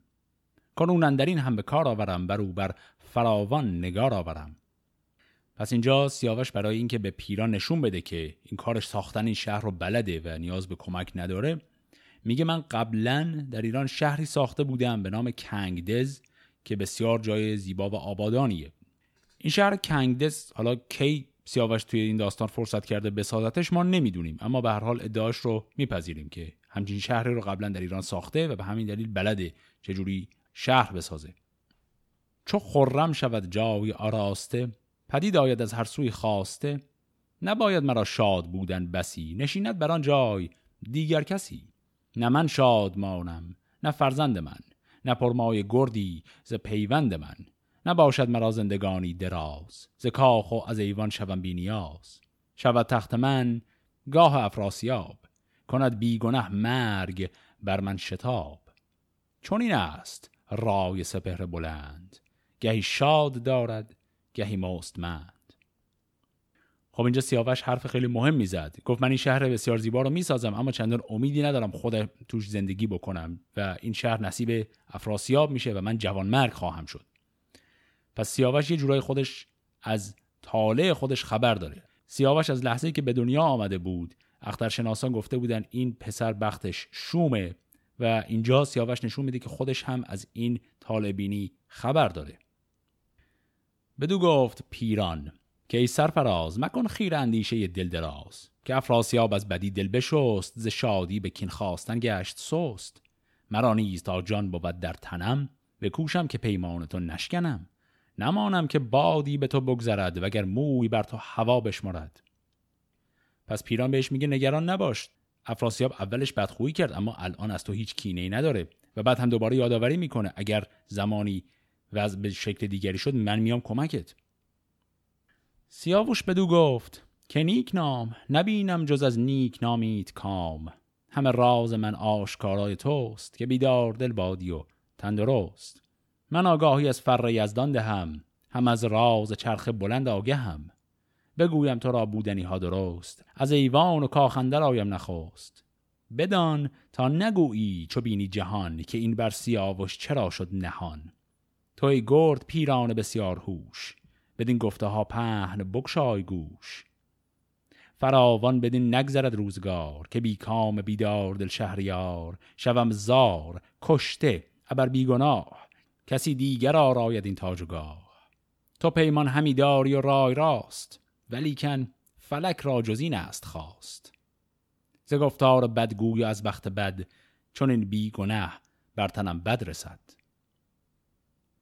در هم به کار آورم برو بر فراوان نگار آورم پس اینجا سیاوش برای اینکه به پیران نشون بده که این کارش ساختن این شهر رو بلده و نیاز به کمک نداره میگه من قبلا در ایران شهری ساخته بودم به نام کنگدز که بسیار جای زیبا و آبادانیه این شهر کنگدز حالا کی سیاوش توی این داستان فرصت کرده به سازتش ما نمیدونیم اما به هر حال ادعاش رو میپذیریم که همچین شهری رو قبلا در ایران ساخته و به همین دلیل بلده چجوری شهر بسازه چو خرم شود جای آراسته پدید آید از هر سوی خواسته نباید مرا شاد بودن بسی نشیند بر آن دیگر کسی نه من شاد مانم نه فرزند من نه پرمای گردی ز پیوند من نباشد باشد مرا زندگانی دراز ز کاخ و از ایوان شوم بینیاز شود تخت من گاه افراسیاب کند بیگنه مرگ بر من شتاب چون این است رای سپهر بلند گهی شاد دارد گهی من. خب اینجا سیاوش حرف خیلی مهم میزد. زد. گفت من این شهر بسیار زیبا رو می سازم اما چندان امیدی ندارم خود توش زندگی بکنم و این شهر نصیب افراسیاب میشه و من جوان مرگ خواهم شد. پس سیاوش یه جورای خودش از تاله خودش خبر داره. سیاوش از لحظه که به دنیا آمده بود اخترشناسان گفته بودن این پسر بختش شومه و اینجا سیاوش نشون میده که خودش هم از این بینی خبر داره. بدو گفت پیران که سرفراز مکن خیر اندیشه یه دل دراز که افراسیاب از بدی دل بشست ز شادی به کین خواستن گشت سوست مرا نیز تا جان بود در تنم بکوشم که پیمان تو نشکنم نمانم که بادی به تو بگذرد وگر موی بر تو هوا بشمرد پس پیران بهش میگه نگران نباش افراسیاب اولش بدخویی کرد اما الان از تو هیچ کینه نداره و بعد هم دوباره یادآوری میکنه اگر زمانی وضع به شکل دیگری شد من میام کمکت سیاوش بدو گفت که نیک نام نبینم جز از نیک نامیت کام همه راز من آشکارای توست که بیدار دل بادی و تندرست من آگاهی از فر یزدان دهم هم از راز چرخ بلند آگه هم بگویم تو را بودنی ها درست از ایوان و کاخندر آیم نخوست بدان تا نگویی چو بینی جهان که این بر سیاوش چرا شد نهان توی گرد پیران بسیار هوش بدین گفته ها پهن بکشای گوش فراوان بدین نگذرد روزگار که بیکام بیدار دل شهریار شوم زار کشته ابر بیگناه کسی دیگر آراید این تاجگاه تو پیمان همی داری و رای راست ولیکن فلک را جزین است خواست ز گفتار بدگوی از وقت بد چون این بیگناه بر تنم بد رسد